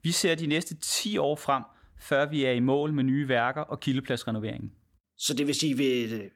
Vi ser de næste ti år frem, før vi er i mål med nye værker og kildepladsrenoveringen. Så det vil sige, at vi,